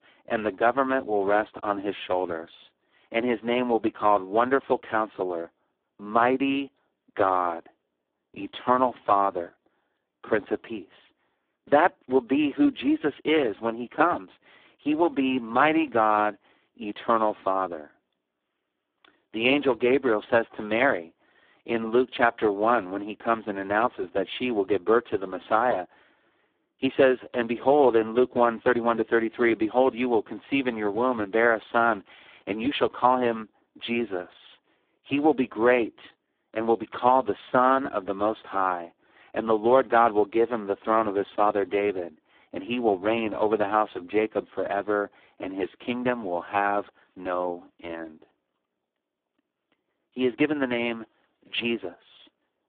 and the government will rest on his shoulders. And his name will be called Wonderful Counselor, Mighty God, Eternal Father, Prince of Peace. That will be who Jesus is when he comes. He will be Mighty God eternal father the angel gabriel says to mary in luke chapter one when he comes and announces that she will give birth to the messiah he says and behold in luke one thirty one to thirty three behold you will conceive in your womb and bear a son and you shall call him jesus he will be great and will be called the son of the most high and the lord god will give him the throne of his father david and he will reign over the house of Jacob forever and his kingdom will have no end he has given the name jesus